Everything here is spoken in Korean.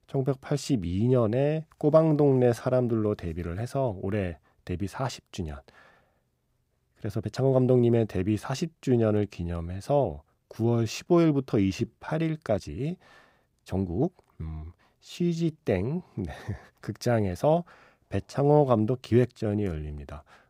1982년에 꼬방동네 사람들로 데뷔를 해서 올해 데뷔 40주년. 그래서 배창호 감독님의 데뷔 40주년을 기념해서 9월 15일부터 28일까지 전국 음, CG 땡 극장에서 배창호 감독 기획전이 열립니다.